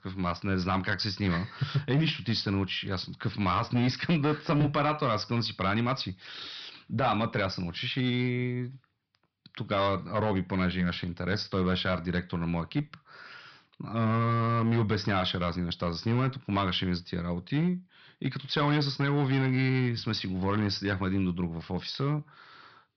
аз не знам как се снима. Е, нищо ти се научи. Аз аз не искам да съм оператор, аз искам да си правя анимации. Да, ма трябва да се научиш и тогава Роби, понеже имаше интерес, той беше арт директор на моя екип, а, ми обясняваше разни неща за снимането, помагаше ми за тия работи и като цяло ние с него винаги сме си говорили, седяхме един до друг в офиса,